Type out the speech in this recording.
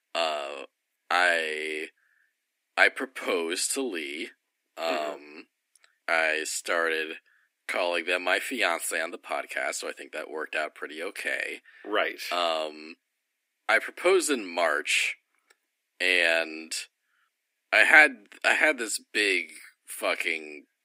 uh I I proposed to Lee. Um mm-hmm. I started calling them my fiance on the podcast so I think that worked out pretty okay. Right. Um I proposed in March and I had I had this big fucking